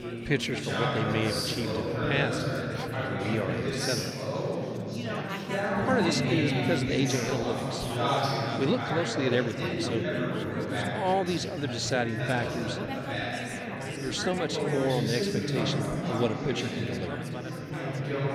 pitchers for what they may have achieved in the past on their ERA, etc. But part of this is because of the AJ analytics. We look closely at everything. So there's all these other deciding factors. There's so much more on the expectations of what a pitcher can deliver.